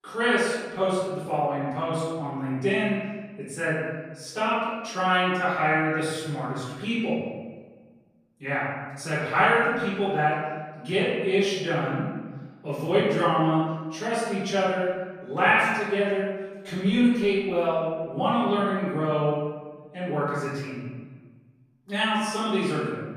Chris posted the following post on LinkedIn. It said, Stop trying to hire the smartest people. Yeah. Said, hire the people that get ish done, avoid drama, trust each other, laugh together, communicate well, want to learn and grow, and work as a team. Now, some of these are good.